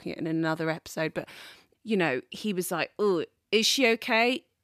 it in another episode, but you know, he was like, "Oh, is she okay?"